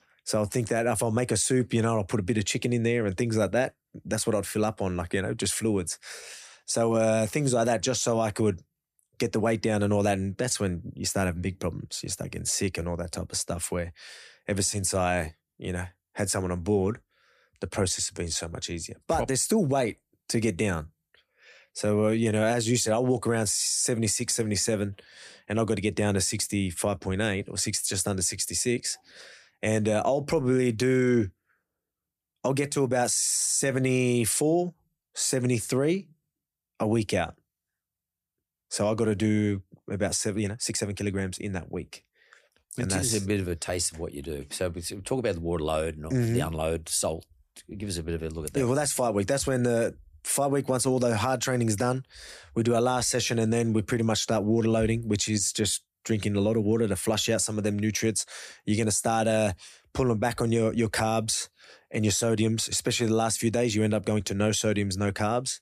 So I think that if I'll make a soup, you know, I'll put a bit of chicken in there and things like that. That's what I'd fill up on, like, you know, just fluids. So uh, things like that, just so I could get the weight down and all that. And that's when you start having big problems. You start getting sick and all that type of stuff where ever since I, you know, had someone on board, the process has been so much easier. But well, there's still weight to get down. So, uh, you know, as you said, I'll walk around 76, 77 and I've got to get down to 65.8 or six, just under 66. And uh, I'll probably do, I'll get to about 74, 73 a week out. So I've got to do about seven, you know, six, seven kilograms in that week. Which is a bit of a taste of what you do. So we talk about the water load and all, mm-hmm. the unload, salt. Give us a bit of a look at that. Yeah, well, that's five week. That's when the... Five week once all the hard training is done, we do our last session and then we pretty much start water loading, which is just drinking a lot of water to flush out some of them nutrients. You're going to start uh, pulling back on your your carbs and your sodiums, especially the last few days. You end up going to no sodiums, no carbs,